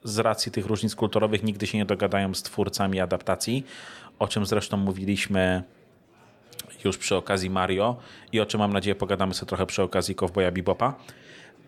z racji tych różnic kulturowych nigdy się nie dogadają z twórcami adaptacji, o czym zresztą mówiliśmy już przy okazji Mario i o czym mam nadzieję pogadamy sobie trochę przy okazji kowboja Bibopa.